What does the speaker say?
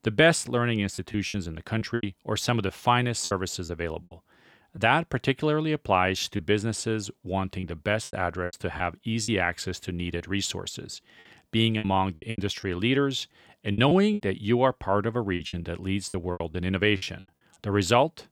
the best learning institutions in the country, or some of the finest services available. That particularly applies to businesses wanting the best address to have easy access to needed resources, being among the industry leaders, and knowing that you are part of a region that leads the world in innovation. The result,